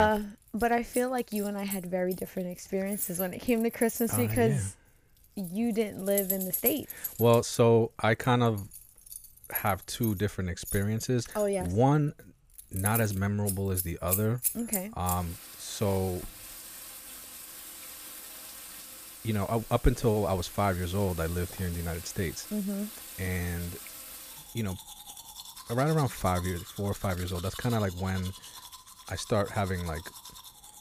Uh, but I feel like you and I had very different experiences when it came to Christmas uh, because yeah. you didn't live in the states. Well, so I kind of have two different experiences. Oh yeah. One not as memorable as the other. Okay. Um, so. You know, up until I was five years old, I lived here in the United States, mm-hmm. and you know. Right around five years, four or five years old. That's kind of like when I start having like